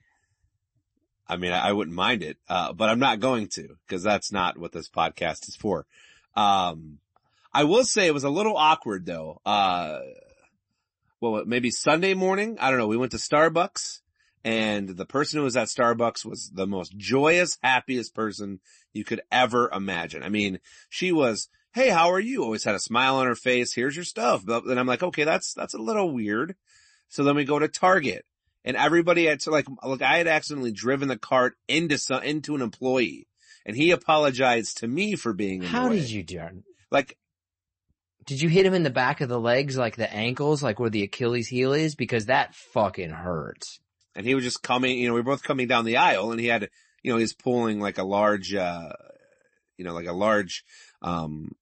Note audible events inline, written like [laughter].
[laughs] I, mean, I mean, I wouldn't mind it, uh, but I'm not going to because that's not what this podcast is for. Um, I will say it was a little awkward, though. Uh, well, maybe Sunday morning. I don't know. We went to Starbucks, and the person who was at Starbucks was the most joyous, happiest person you could ever imagine. I mean, she was. Hey, how are you? Always had a smile on her face. Here's your stuff. And I'm like, okay, that's that's a little weird. So then we go to Target, and everybody had to like look. I had accidentally driven the cart into some, into an employee, and he apologized to me for being. Annoyed. How did you, do like, did you hit him in the back of the legs, like the ankles, like where the Achilles heel is? Because that fucking hurts. And he was just coming. You know, we were both coming down the aisle, and he had, you know, he's pulling like a large, uh you know, like a large. um